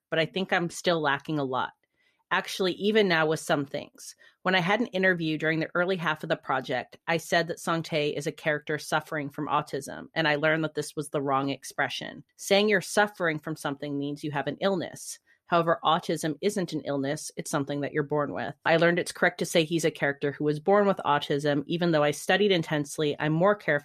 but I think I'm still lacking a lot actually even now with some things when i had an interview during the early half of the project i said that song is a character suffering from autism and i learned that this was the wrong expression saying you're suffering from something means you have an illness however autism isn't an illness it's something that you're born with i learned it's correct to say he's a character who was born with autism even though i studied intensely i'm more